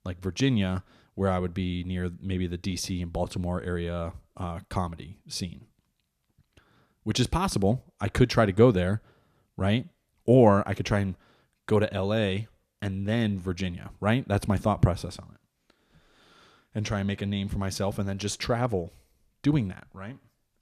like virginia where I would be near maybe the DC and Baltimore area uh, comedy scene, which is possible. I could try to go there, right? Or I could try and go to LA and then Virginia, right? That's my thought process on it. And try and make a name for myself and then just travel doing that, right?